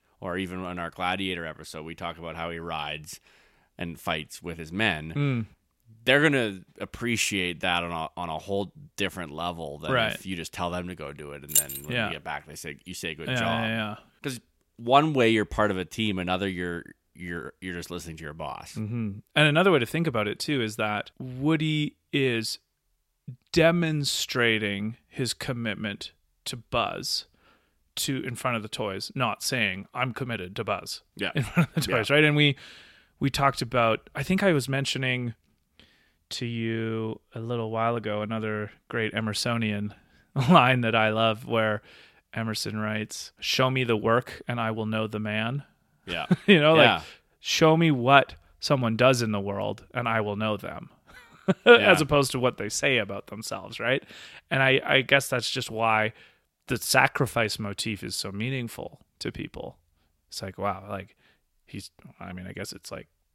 or even in our gladiator episode we talk about how he rides and fights with his men mm. they're going to appreciate that on a, on a whole different level than right. if you just tell them to go do it and then when yeah. you get back they say you say good yeah, job because yeah, yeah. one way you're part of a team another you're you're you're just listening to your boss mm-hmm. and another way to think about it too is that woody is demonstrating his commitment to buzz to in front of the toys, not saying, I'm committed to buzz yeah. in front of the toys. Yeah. Right. And we we talked about, I think I was mentioning to you a little while ago another great Emersonian line that I love where Emerson writes, Show me the work and I will know the man. Yeah. you know, yeah. like show me what someone does in the world and I will know them. yeah. As opposed to what they say about themselves, right? And I I guess that's just why the sacrifice motif is so meaningful to people. It's like, wow, like he's I mean, I guess it's like